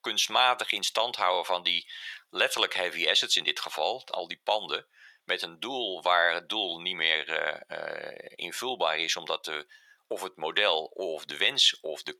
kunstmatig in stand houden van die letterlijk heavy assets in dit geval, al die panden. Met een doel waar het doel niet meer uh, invulbaar is, omdat de. of het model, of de wens, of de